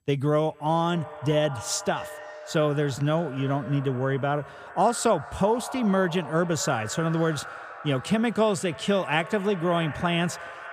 They grow on dead stuff so there's no you don't need to worry about it also post-emergent herbicides so in other words you know chemicals that kill actively growing plants